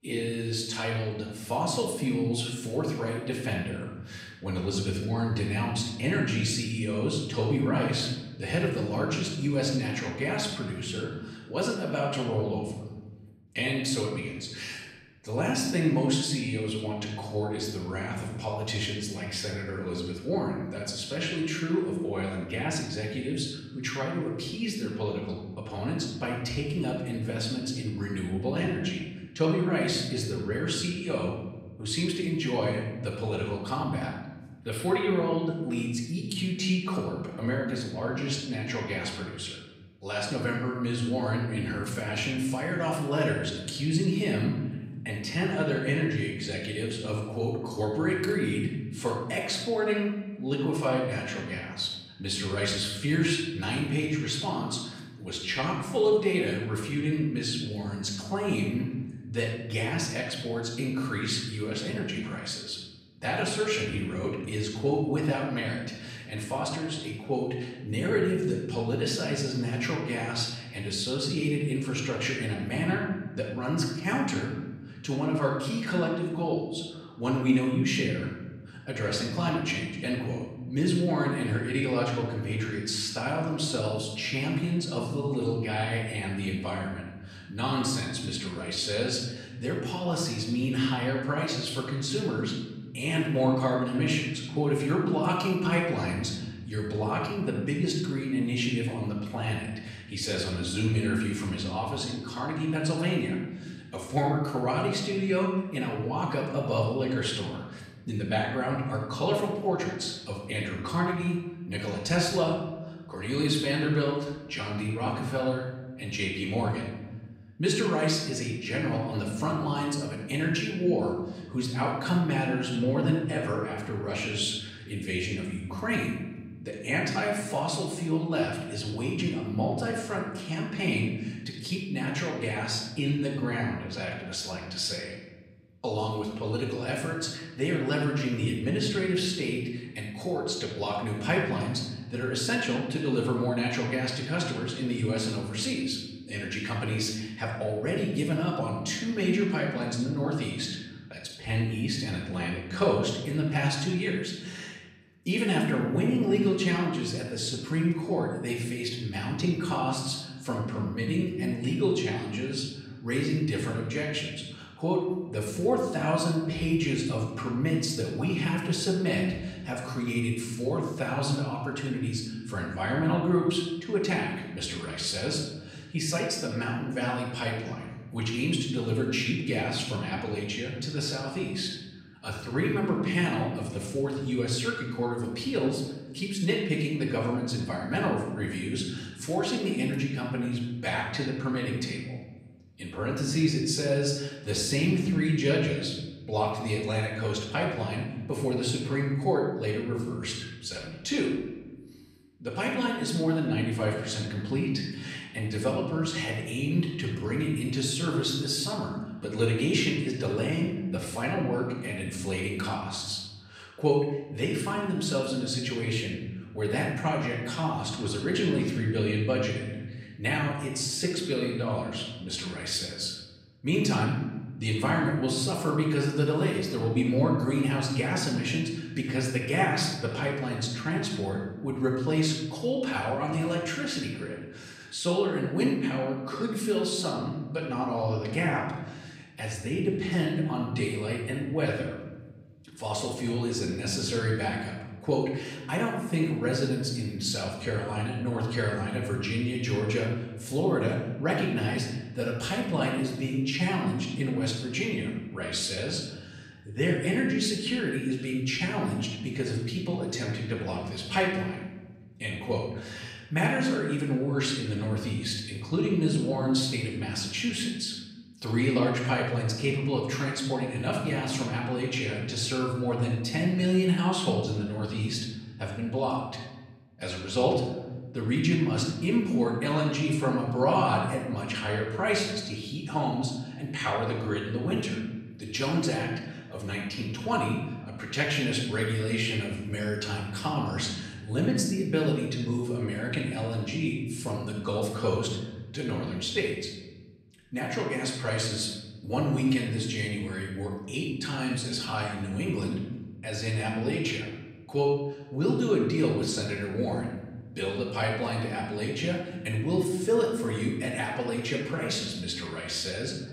is titled "Fossil Fuels' Forthright Defender." When Elizabeth Warren denounced energy CEOs, Toby Rice, the head of the largest U.S. natural gas producer, wasn't about to roll over, and so it begins. The last thing most CEOs want to court is the wrath of politicians like Senator Elizabeth Warren. That's especially true of oil and gas executives who try to appease their political opponents by taking up investments in renewable energy. Toby Rice is the rare CEO who seems to enjoy the political combat. The 40 year old leads EQT Corp., America's largest natural gas producer. Last November, Ms. Warren, in her fashion, fired off letters accusing him and 10 other energy executives of quote corporate greed for exporting liquefied natural gas. Mr. Rice's fierce nine-page response was chock-full of data refuting Ms. Warren's claim that gas exports increase US energy prices. That assertion he wrote is quote without merit and fosters a quote narrative that politicizes natural gas and associated infrastructure in a manner that runs counter to one of our key collective goals, one we know you share, addressing climate change. End quote. Ms. Warren and her ideological compatriots style themselves champions of the little guy and the environment. Nonsense, Mr. Rice says. Their policies mean higher prices for consumers. And more carbon emissions. Quote, if you're blocking pipelines, you're blocking the biggest green initiative on the planet, he says on a Zoom interview from his office in Carnegie, Pennsylvania, a former karate studio in a walk up above a liquor store. In the background are colorful portraits of Andrew Carnegie, Nikola Tesla, Cornelius Vanderbilt, John D. Rockefeller, and JP Morgan. Mr. Rice is a general on the front lines of an energy war whose outcome matters more than ever after Russia's invasion of Ukraine. The anti fossil fuel left is waging a multi front campaign to keep natural gas in the ground, as activists like to say. Along with political efforts, they are leveraging the administrative state and courts to block new pipelines that are essential to deliver more natural gas to customers in the U.S. and overseas. Energy companies have already given up on two major pipelines in the Northeast, that's Penn East and Atlantic Coast, in the past two years. Even after winning legal challenges at the Supreme Court, they faced mounting costs from permitting and legal challenges. Raising different objections. Quote, the 4,000 pages of permits that we have to submit have created 4,000 opportunities for environmental groups to attack, Mr. Rice says. He cites the Mountain Valley pipeline, which aims to deliver cheap gas from Appalachia to the southeast. A three member panel of the Fourth U.S. Circuit Court of Appeals keeps nitpicking the government's environmental reviews, forcing the energy companies back to the permitting table in parentheses it says the same three judges blocked the atlantic coast pipeline before the supreme court later reversed 7 to 2 the pipeline is more than 95% complete and developers had aimed to bring it into service this summer but litigation is delaying the final work and inflating costs quote they find themselves in a situation where that project cost was originally 3 billion budgeted now it's 6 billion dollars Mr Rice says meantime the environment will suffer because of the delays there will be more greenhouse gas emissions because the gas the pipelines transport would replace coal power on the electricity grid solar and wind power could fill some but not all of the gap as they depend on daylight and weather fossil fuel is a necessary backup quote i don't think residents in south carolina north carolina virginia georgia florida recognize that a pipeline is being challenged in west virginia rice says their energy security is being challenged because of people attempting to block this pipeline end quote matters are even worse in the northeast including ms warren's state of massachusetts Three large pipelines capable of transporting enough gas from Appalachia to serve more than 10 million households in the Northeast have been blocked. As a result, the region must import LNG from abroad at much higher prices to heat homes and power the grid in the winter. The Jones Act of 1920, a protectionist regulation of maritime commerce, limits the ability to move American LNG from the Gulf Coast to northern states. Natural gas prices one weekend this January were eight times as high in New England as in Appalachia. Quote, "We'll do a deal with Senator Warren, build a pipeline to Appalachia, and we'll fill it for you at Appalachia prices," Mr. Rice says,